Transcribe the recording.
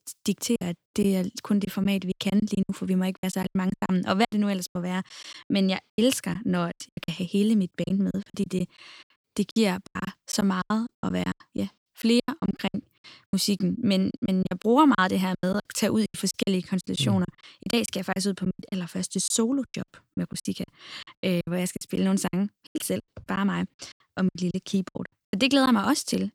dikterer, at det er kun det format, vi kan lige nu, for vi må ikke være særlig mange sammen, og hvad det nu ellers må være. Men jeg elsker, når jeg kan have hele mit band med, fordi det, det giver bare så meget at være. ja. Yeah flere omkring musikken. Men, men jeg bruger meget det her med at tage ud i forskellige konstellationer. Ja. I dag skal jeg faktisk ud på mit allerførste solojob med Rusica, øh, hvor jeg skal spille nogle sange helt selv, bare mig og mit lille keyboard. Så det glæder jeg mig også til.